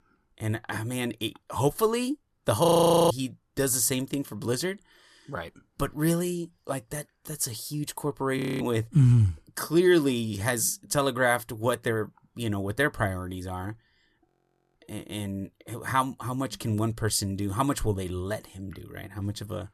and uh, i hopefully the hope he does the same thing for blizzard right but really like that that's a huge corporation with mm-hmm. clearly has telegraphed what their you know what their priorities are uh, and, and how how much can one person do how much will they let him do right how much of a